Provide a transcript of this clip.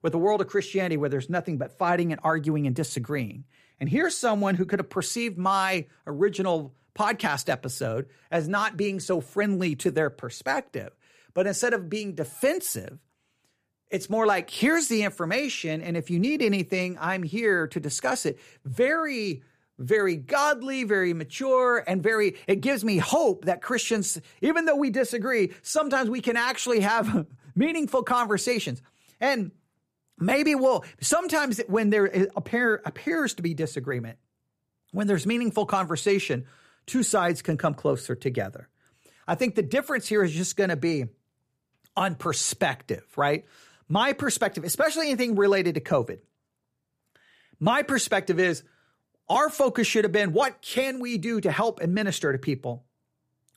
with the world of Christianity where there's nothing but fighting and arguing and disagreeing. And here's someone who could have perceived my original podcast episode as not being so friendly to their perspective. But instead of being defensive, it's more like here's the information. And if you need anything, I'm here to discuss it. Very, very godly, very mature, and very, it gives me hope that Christians, even though we disagree, sometimes we can actually have meaningful conversations. And maybe we'll sometimes when there pair, appears to be disagreement, when there's meaningful conversation, two sides can come closer together. i think the difference here is just going to be on perspective, right? my perspective, especially anything related to covid. my perspective is our focus should have been what can we do to help administer to people?